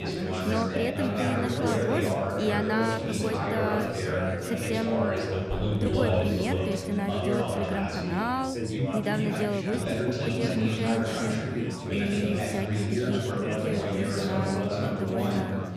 Но при этом ты нашла Олю, и она какой-то совсем другой пример. То есть она ведет телеграм-канал, недавно делала выставку в поддержку женщин и всякие такие штуки. То есть она довольно